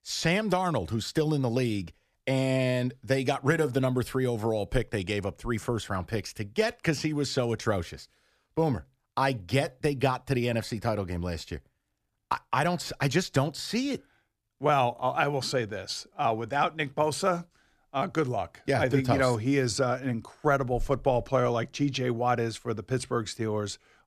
Sam Darnold, who's still in the league, and they got rid of the number three overall pick. They gave up three first round picks to get because he was so atrocious, Boomer. I get they got to the NFC title game last year. I, I don't. I just don't see it. Well, I will say this: uh, without Nick Bosa. Uh, good luck yeah i think tough. you know he is uh, an incredible football player like tj watt is for the pittsburgh steelers